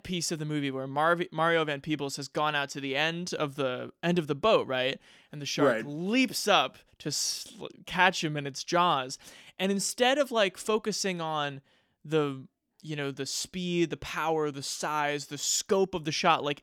piece of the movie where Mar- Mario Van Peebles has gone out to the end of the end of the boat, right, and the shark right. leaps up to sl- catch him in its jaws, and instead of like focusing on the you know the speed, the power, the size, the scope of the shot like